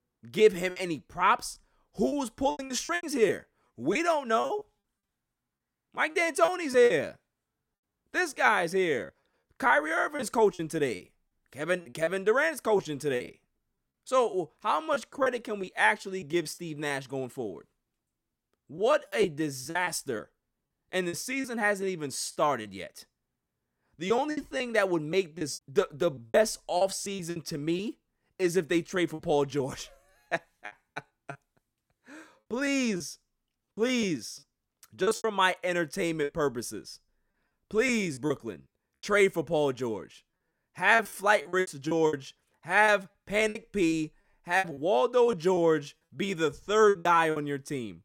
give him any props? Who's pulling the strings here? We don't know. Mike Dantoni's here. This guy's here. Kyrie Irving's coaching today. Kevin, Kevin Durant's coaching today. So, how much credit can we actually give Steve Nash going forward? What a disaster. And the season hasn't even started yet. The only thing that would make this the, the best offseason to me is if they trade for Paul George. please, please. Just for my entertainment purposes. Please, Brooklyn, trade for Paul George. Have Flight Risk George. Have Panic P. Have Waldo George be the third guy on your team.